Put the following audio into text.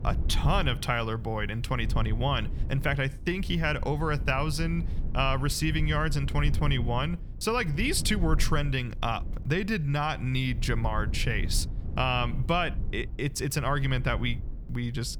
a ton of Tyler Boyd in 2021. In fact, I think he had over a thousand uh receiving yards in 2021. So like these two were trending up. They did not need Jamar Chase. Um, but it, it's it's an argument that we we just